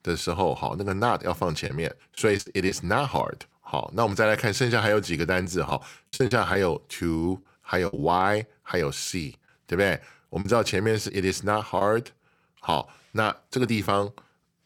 的时候，好，那个 not 要放前面，所以是 it is not hard。好，那我们再来看，剩下还有几个单词哈，剩下还有 to，还有 y 还有 c，对不对？我们知道前面是 it is not hard。好，那这个地方